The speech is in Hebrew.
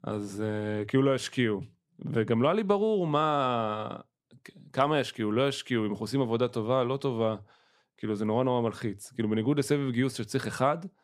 אז uh, כאילו לא השקיעו. וגם לא היה לי ברור מה... כמה ישקיעו, לא ישקיעו, אם אנחנו עושים עבודה טובה, לא טובה. כאילו זה נורא נורא מלחיץ, כאילו בניגוד לסבב גיוס שצריך אחד